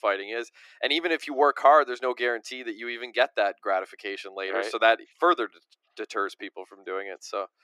is and even if you work hard there's no guarantee that you even get that gratification later right. so that further d- deters people from doing it so